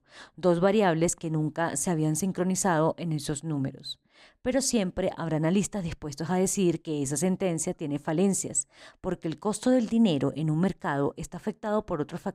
dos variables que nunca se habían sincronizado en esos números. Pero siempre habrá analistas dispuestos a decir que esa sentencia tiene falencias, porque el costo del dinero en un mercado está afectado por otros